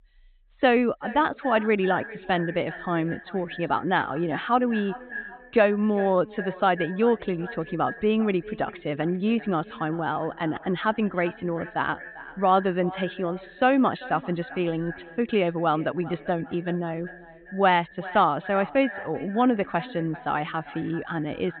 So that's what I'd really like to spend a bit of time talking about now. You know, how do we go more to the side that you're clearly talking about being really productive and using our time well and and having grace in all of that rather than taking on so much stuff and just feeling totally overwhelmed that we just don't even know where to start. So I suppose one of the questions that I have for you Anna is